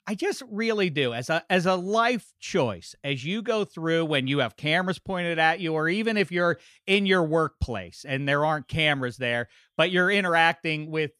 I just really do as a as a life choice as you go through when you have cameras pointed at you or even if you're in your workplace and there aren't cameras there but you're interacting with